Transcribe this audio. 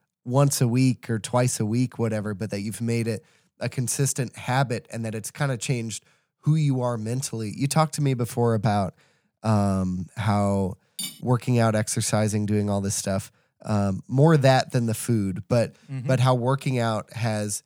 once a week or twice a week whatever but that you've made it a consistent habit, and that it's kind of changed who you are mentally. You talked to me before about um, how working out, exercising, doing all this stuff, um, more that than the food, but mm-hmm. but how working out has